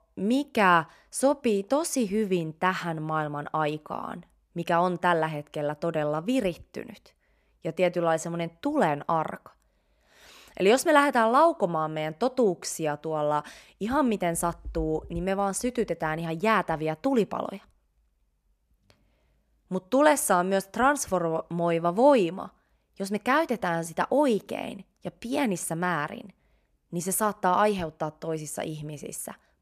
mikä sopii tosi hyvin tähän maailman aikaan, mikä on tällä hetkellä todella virittynyt ja tietynlainen semmoinen tulen arka. Eli jos me lähdetään laukomaan meidän totuuksia tuolla ihan miten sattuu, niin me vaan sytytetään ihan jäätäviä tulipaloja. Mutta tulessa on myös transformoiva voima. Jos me käytetään sitä oikein ja pienissä määrin, niin se saattaa aiheuttaa toisissa ihmisissä